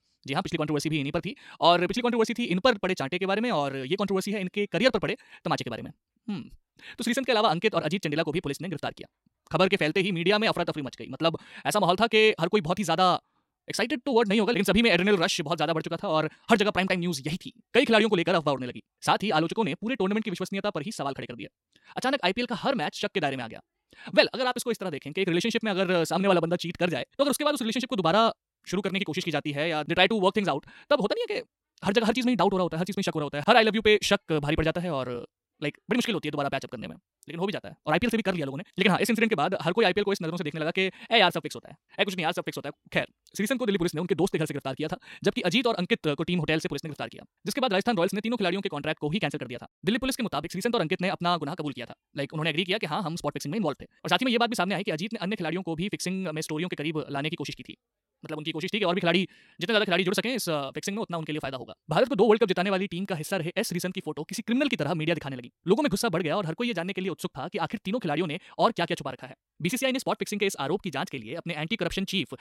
जी हां पिछली कंट्रोवर्सी भी इन्हीं पर थी और पिछली कंट्रोवर्सी थी इन पर पड़े चांटे के बारे में और ये कंट्रोवर्सी है इनके करियर पर पड़े तमाचे के बारे में तो श्रीसंत के अलावा अंकित और अजीत चंडेला को भी पुलिस ने गिरफ्तार किया खबर के फैलते ही मीडिया में अफरा तफरी मच गई मतलब ऐसा माहौल था कि हर कोई बहुत ही ज्यादा एक्साइटेड तो वर्ड नहीं होगा लेकिन सभी में एड्रेनल रश बहुत ज्यादा बढ़ चुका था और हर जगह प्राइम टाइम न्यूज यही थी कई खिलाड़ियों को लेकर अफवाह उड़ने लगी साथ ही आलोचकों ने पूरे टूर्नामेंट की विश्वसनीयता पर ही सवाल खड़े कर दिए अचानक आईपीएल का हर मैच शक के दायरे में आ गया वेल well, अगर आप इसको इस तरह देखें कि एक रिलेशनशिप में अगर सामने वाला बंदा चीट कर जाए तो अगर उसके बाद उस रिलेशनशिप को दोबारा शुरू करने की कोशिश की जाती है या try to work things out तब होता नहीं है कि हर जगह हर चीज में डाउट हो रहा होता है हर चीज में ही शक हो रहा होता है हर आई लव यू पे शक भारी पड़ जाता है और लाइक बड़ी मुश्किल होती है दोबारा पैचअप करने में लेकिन हो भी जाता अजीत और अंकित गिरफ्तार किया जिसके बाद राजस्थान रॉयल्स ने तीनों खिलाड़ियों के कॉन्ट्रैक्ट को ही कैंसिल कर दिया था दिल्ली पुलिस के मुताबिक ने अपना गुनाह कबूल किया था लाइक उन्होंने और साथ ही में यह बात भी सामने आई कि अजीत ने अन्य खिलाड़ियों को भी फिक्सिंग में स्टोरियों के करीब लाने की कोशिश की कोशिश कोशिश थी थी मतलब उनकी कोशिश थी कि और भी खिलाड़ी जितने ज़्यादा खिलाड़ी जुड़ सके फायदा होगा भारत को दो वर्ल्ड कप जिताने वाली टीम का हिस्सा रहे एस रिसंत की फोटो किसी क्रिमिनल की तरह मीडिया दिखाने लगी लोगों में गुस्सा बढ़ गया और हर कोई ये जानने के लिए उत्सुक था कि आखिर तीनों खिलाड़ियों ने और क्या क्या छुपा रखा है बीसीसीआई ने स्पॉट फिक्सिंग के इस आरोप की जांच के लिए अपने एंटी करप्शन चीफ